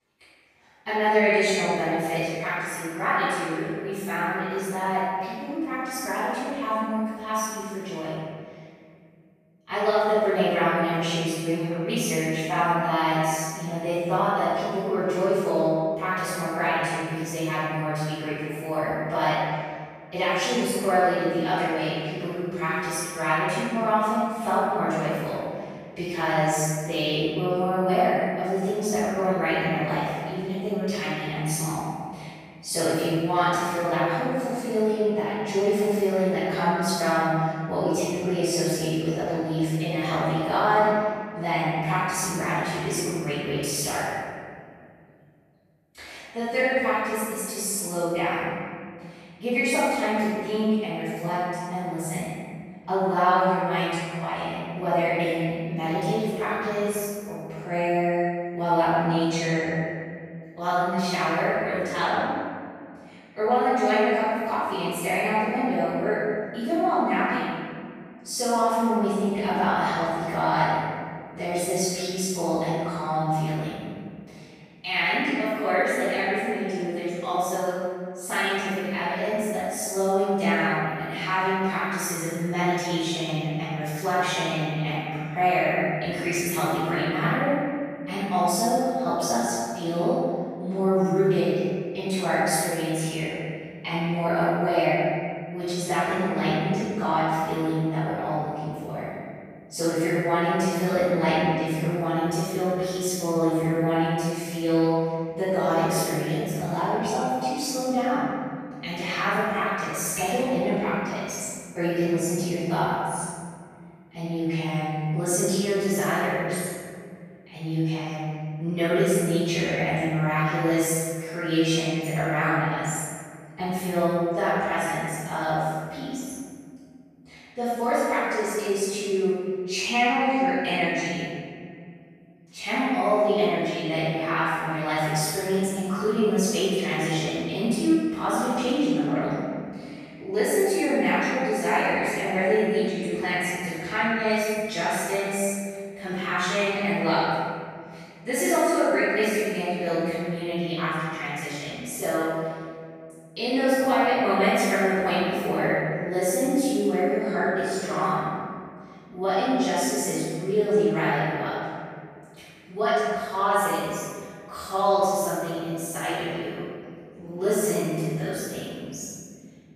Another additional benefit to practicing gratitude we found is that people who practice gratitude have more capacity for joy. I love that Brene Brown, whenever she was doing her research, found that you know they thought that people who are joyful practiced more gratitude because they had more to be grateful for, but it actually was correlated the other way: people who practiced gratitude more often felt more joyful because they were more aware of the things that were going right in their life even if they were tiny and small. So if you want to feel that hopeful feeling, that joyful feeling that comes from what we typically associate with a belief in a healthy god, then practicing gratitude is a great way to start. The third practice is to slow down. Give yourself time to think and reflect and listen. Allow your mind to quiet, whether in meditative practice or prayer, while out in nature, while in the shower or the tub, or while enjoying a cup of coffee and staring out the window, or even while napping. So often, when we think about a healthy God, there's this peaceful and calm feeling. And of course, like everything I do, there's also Scientific evidence that slowing down and having practices of meditation and reflection and prayer increases healthy brain matter and also helps us feel more rooted into our experience here and more aware, which is that enlightened God feeling that we're all looking for. So, if you're wanting to feel enlightened, if you're wanting to feel peaceful, if you're wanting to feel the God experience, allow yourself to slow down and to have a practice, schedule in a practice where you can listen to your thoughts and you can listen to your desires and you can notice nature and the miraculous creations around us and feel that presence of peace. The fourth practice is to. Channel your energy. Channel all the energy that you have from your life experience, including this faith transition, into positive change in the world. Listen to your natural desires and where they lead you to plant seeds of kindness, justice, compassion, and love. This is also a great place to begin to build community after transition. So, in those quiet moments from the point before, listen to where your heart is drawn. What injustices really rile you up? What causes call to something inside of you? Listen to those things